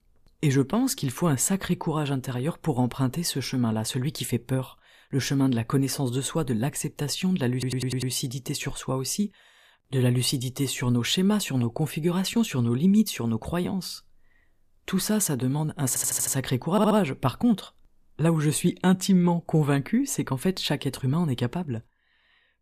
Et je pense qu'il faut un sacré courage intérieur pour emprunter ce chemin là, celui qui fait peur, le chemin de la connaissance de soi, de l'acceptation de la lucidité sur soi aussi, de la lucidité sur nos schémas, sur nos configurations, sur nos limites, sur nos croyances. Tout ça, ça demande un sacré courage. Par contre, là où je suis intimement convaincu, c'est qu'en fait chaque être humain en est capable.